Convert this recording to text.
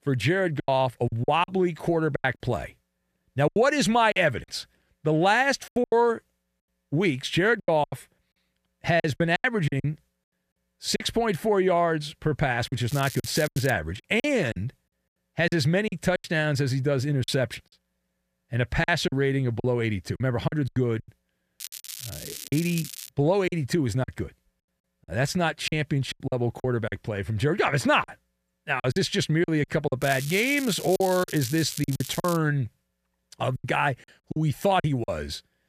For Jared Goff, a wobbly quarterback play. Now, what is my evidence? The last four weeks, Jared Goff has been averaging six point four yards per pass, which is not good. sevens average, and has as many touchdowns as he does interceptions, and a passer rating of below eighty-two. Remember, hundreds good. Uh, Eighty below eighty-two is not good. Now, that's not championship-level quarterback play from Jared Goff. It's not. Now, is this just merely a couple of bad games, or is this the return of the guy who we thought he was